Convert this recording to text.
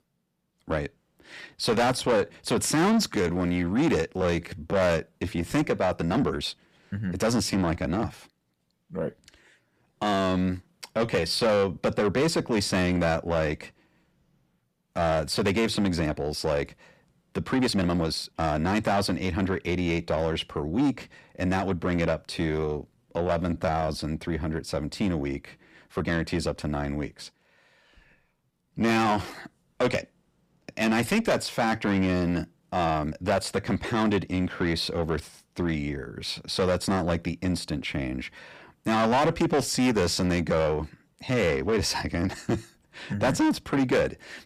Right. So that's what, so it sounds good when you read it. Like, but if you think about the numbers, it doesn't seem like enough right um, okay so but they're basically saying that like uh, so they gave some examples like the previous minimum was uh, $9888 per week and that would bring it up to 11317 a week for guarantees up to 9 weeks now okay and i think that's factoring in um, that's the compounded increase over th- three years so that's not like the instant change now a lot of people see this and they go hey wait a second mm-hmm. that sounds pretty good